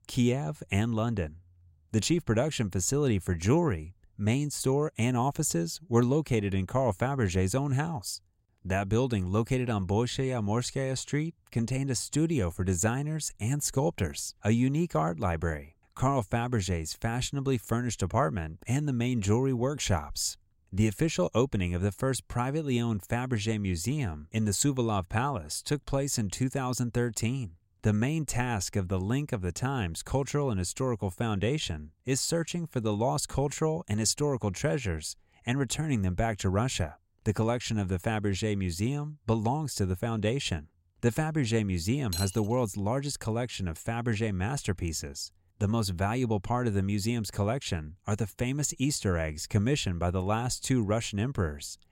kiev and london the chief production facility for jewelry Main store and offices were located in Karl Fabergé's own house. That building, located on Bolsheya Morskaya Street, contained a studio for designers and sculptors, a unique art library, Carl Fabergé's fashionably furnished apartment, and the main jewelry workshops. The official opening of the first privately owned Fabergé Museum in the Suvalov Palace took place in 2013. The main task of the Link of the Times Cultural and Historical Foundation is searching for the lost cultural and historical treasures and returning them back to Russia. The collection of the Fabergé Museum belongs to the foundation. The Fabergé Museum has the world's largest collection of Fabergé masterpieces. The most valuable part of the museum's collection are the famous Easter eggs commissioned by the last two Russian emperors,